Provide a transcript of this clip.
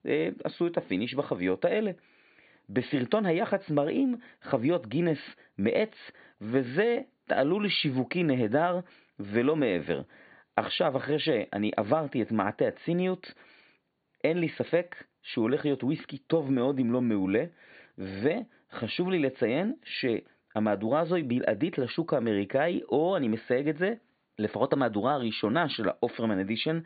אה, עשו את הפיניש בחביות האלה. בסרטון היח"צ מראים חביות גינס מעץ, וזה תעלול שיווקי נהדר, ולא מעבר. עכשיו, אחרי שאני עברתי את מעטה הציניות, אין לי ספק שהוא הולך להיות וויסקי טוב מאוד, אם לא מעולה, וחשוב לי לציין ש... המהדורה הזו היא בלעדית לשוק האמריקאי, או אני מסייג את זה, לפחות המהדורה הראשונה של האופרמן אדישן